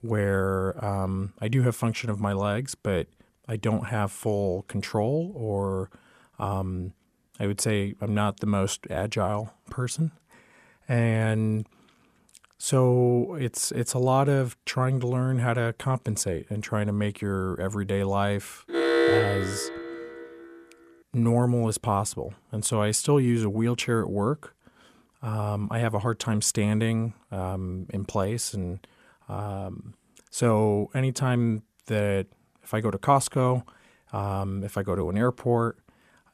where um, i do have function of my legs but i don't have full control or um, i would say i'm not the most agile person and so it's it's a lot of trying to learn how to compensate and trying to make your everyday life as normal as possible. And so I still use a wheelchair at work. Um, I have a hard time standing um, in place, and um, so anytime that if I go to Costco, um, if I go to an airport,